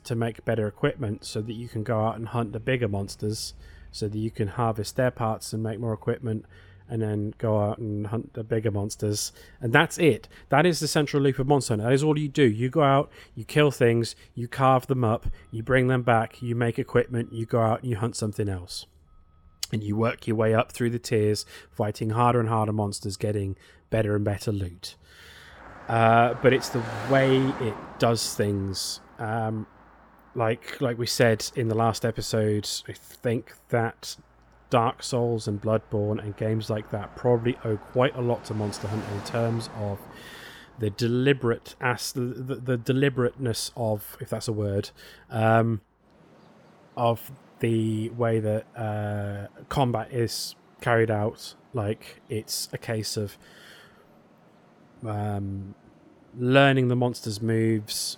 to make better equipment, so that you can go out and hunt the bigger monsters, so that you can harvest their parts and make more equipment. And then go out and hunt the bigger monsters, and that's it. That is the central loop of Monster Hunter. That is all you do. You go out, you kill things, you carve them up, you bring them back, you make equipment, you go out and you hunt something else, and you work your way up through the tiers, fighting harder and harder monsters, getting better and better loot. Uh, but it's the way it does things. Um, like like we said in the last episode, I think that dark souls and bloodborne and games like that probably owe quite a lot to monster hunter in terms of the deliberate as the, the, the deliberateness of if that's a word um, of the way that uh, combat is carried out like it's a case of um, Learning the monster's moves,